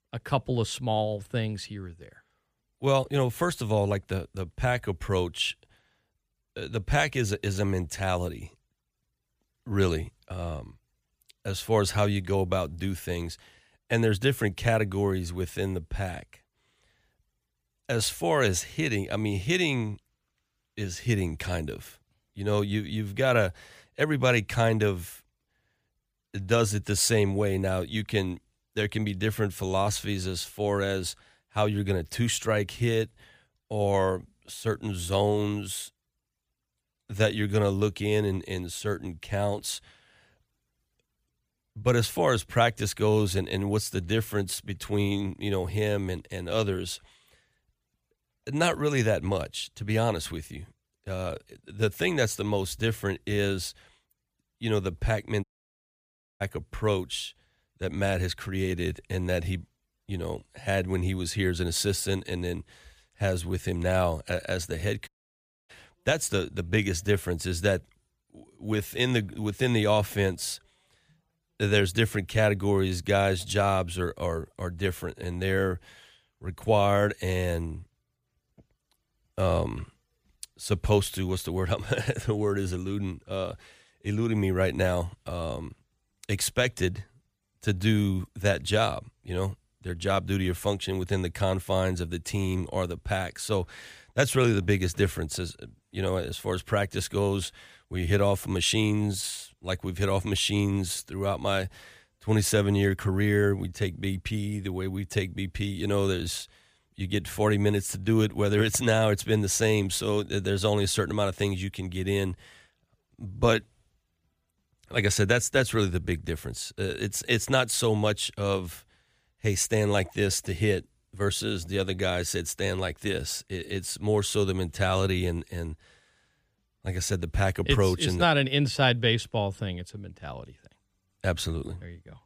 a couple of small things here or there? Well you know first of all like the the pack approach uh, the pack is a, is a mentality really um, as far as how you go about do things and there's different categories within the pack as far as hitting i mean hitting is hitting kind of you know you, you've got a everybody kind of does it the same way now you can there can be different philosophies as far as how you're going to two strike hit or certain zones that you're going to look in, in in certain counts but as far as practice goes and, and what's the difference between you know him and, and others not really that much, to be honest with you. Uh, the thing that's the most different is, you know, the pack mentality pack approach that Matt has created and that he, you know, had when he was here as an assistant and then has with him now as the head coach. that's the, the biggest difference is that within the within the offense, there's different categories. Guys' jobs are are, are different and they're required and um supposed to what's the word the word is eluding uh eluding me right now um expected to do that job you know their job duty or function within the confines of the team or the pack so that's really the biggest difference as you know as far as practice goes we hit off machines like we've hit off machines throughout my 27 year career we take bp the way we take bp you know there's you get 40 minutes to do it whether it's now it's been the same so there's only a certain amount of things you can get in but like i said that's that's really the big difference uh, it's it's not so much of hey stand like this to hit versus the other guy said stand like this it, it's more so the mentality and and like i said the pack approach it's, it's and not the, an inside baseball thing it's a mentality thing absolutely there you go